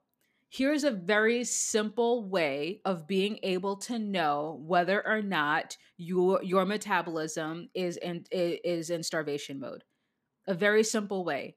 here is a very simple way of being able to know whether or not your your metabolism is in is in starvation mode. A very simple way: